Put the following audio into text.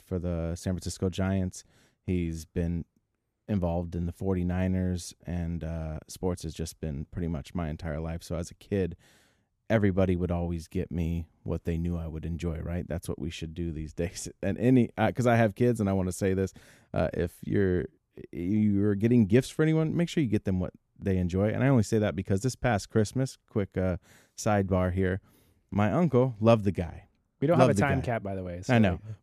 for the San Francisco Giants. He's been involved in the 49ers, and uh, sports has just been pretty much my entire life. So, as a kid, everybody would always get me what they knew I would enjoy, right? That's what we should do these days. And any, because uh, I have kids, and I want to say this uh, if, you're, if you're getting gifts for anyone, make sure you get them what they enjoy. And I only say that because this past Christmas, quick uh, sidebar here, my uncle loved the guy. We don't love have a time guy. cap, by the way. So I know, you